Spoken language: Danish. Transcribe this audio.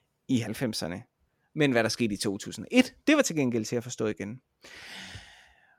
i 90'erne, men hvad der skete i 2001, det var til gengæld til at forstå igen, ja.